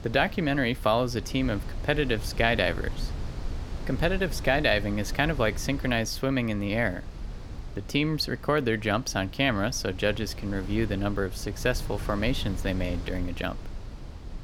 The documentary follows a team of competitive skydivers. Competitive skydiving is kind of like synchronized swimming in the air. The teams record their jumps on camera so judges can review the number of successful formations they made during a jump.